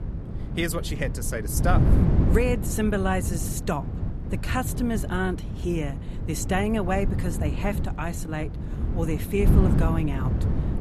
Here's what she had to say to stuff Red symbolises stop. The customers aren't here. They're staying away because they have to isolate or they're fearful of going out.